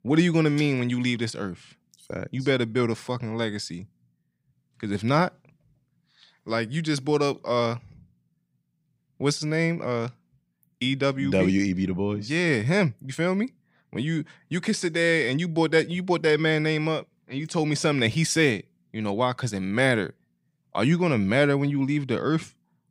What are you gonna mean when you leave this earth? Facts. You better build a fucking legacy, because if not, like you just brought up, uh what's his name? Uh, Ew. W. E. B. The boys. Yeah, him. You feel me? When you you kissed it dad and you brought that you brought that man name up and you told me something that he said. You know why? Cause it mattered. Are you gonna matter when you leave the earth?